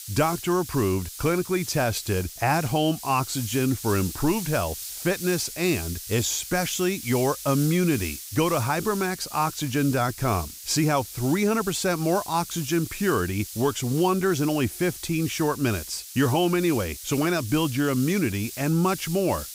Doctor approved, clinically tested, at home oxygen for improved health, fitness, and especially your immunity. Go to HypermaxOxygen.com. See how 300% more oxygen purity works wonders in only 15 short minutes. You're home anyway, so why not build your immunity and much more?